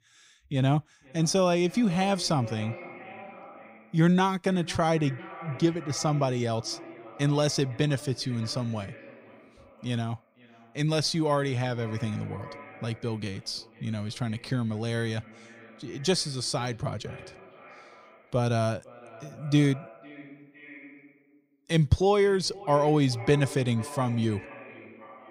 You know? And so like if you have something, you're not going to try to give it to somebody else unless it benefits you in some way. You know? Unless you already have everything in the world, like Bill Gates, you know, he's trying to cure malaria just as a side project. But uh dude employers are always benefiting from you